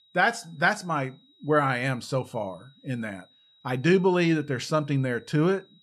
that's, that's my, where I am so far in that. I do believe that there's something there to it